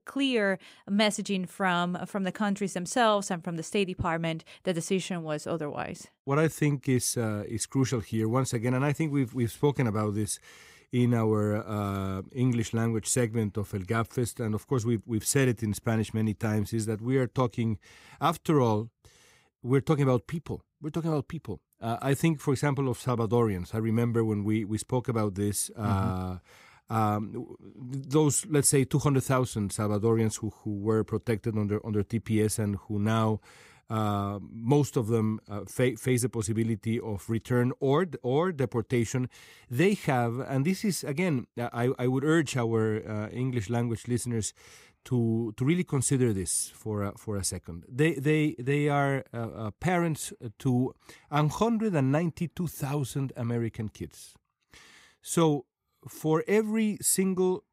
clear messaging from from the countries themselves and from the State Department, the decision was otherwise. What I think is uh, is crucial here once again, and I think we've we've spoken about this in our uh, English language segment of El Gapfest and of course we've we've said it in Spanish many times. Is that we are talking, after all. We're talking about people. We're talking about people. Uh, I think, for example, of Salvadorians. I remember when we, we spoke about this. Mm-hmm. Uh, um, those, let's say, two hundred thousand Salvadorians who who were protected under under TPS and who now uh most of them uh, fa- face the possibility of return or or deportation, they have, and this is again, I, I would urge our uh, English language listeners to to really consider this for uh, for a second. They they they are uh, parents to one hundred and ninety two thousand American kids, so. For every single